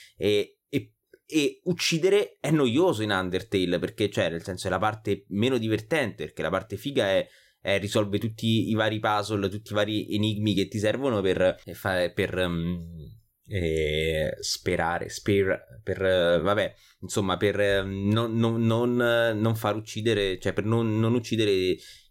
e e uccidere è noioso in Undertale perché, cioè, nel senso è la parte meno divertente perché la parte figa è, è risolvere tutti i vari puzzle, tutti i vari enigmi che ti servono per, per, per eh, sperare. Spera, per vabbè, insomma, per non, non, non, non far uccidere, cioè, per non, non uccidere,